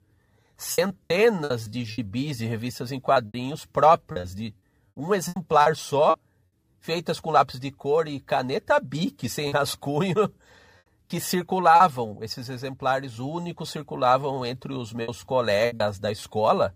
Centenas de gibis e revistas em quadrinhos próprias, de um exemplar só, feitas com lápis de cor e caneta bique, sem rascunho, que circulavam. Esses exemplares únicos circulavam entre os meus colegas da escola.